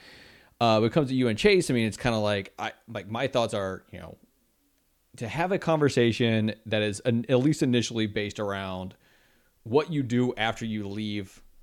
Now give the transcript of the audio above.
uh, when it comes to you and Chase, I mean, it's kind of like I like my thoughts are, you know, to have a conversation that is an, at least initially based around what you do after you leave